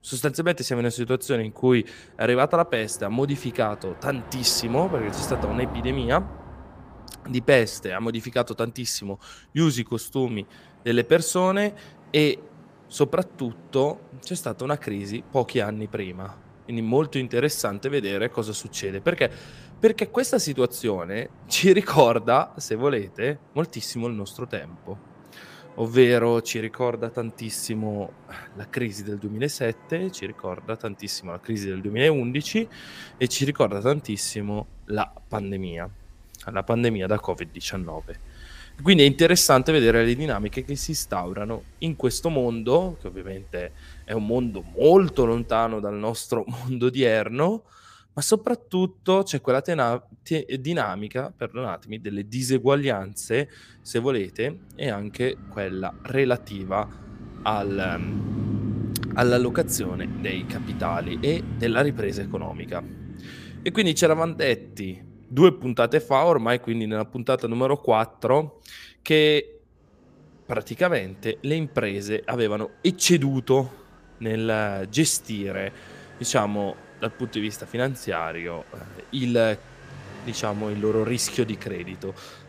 sostanzialmente, siamo in una situazione in cui è arrivata la peste, ha modificato tantissimo perché c'è stata un'epidemia di peste, ha modificato tantissimo gli usi e i costumi delle persone, e soprattutto c'è stata una crisi pochi anni prima. Quindi, molto interessante vedere cosa succede perché, perché questa situazione ci ricorda, se volete, moltissimo il nostro tempo. Ovvero ci ricorda tantissimo la crisi del 2007, ci ricorda tantissimo la crisi del 2011 e ci ricorda tantissimo la pandemia, la pandemia da Covid-19. Quindi è interessante vedere le dinamiche che si instaurano in questo mondo, che ovviamente è un mondo molto lontano dal nostro mondo odierno. Ma soprattutto c'è quella tena- te- dinamica, perdonatemi, delle diseguaglianze, se volete, e anche quella relativa al, um, all'allocazione dei capitali e della ripresa economica. E quindi ci eravamo detti due puntate fa, ormai quindi nella puntata numero 4, che praticamente le imprese avevano ecceduto nel gestire, diciamo dal punto di vista finanziario, eh, il, diciamo, il loro rischio di credito,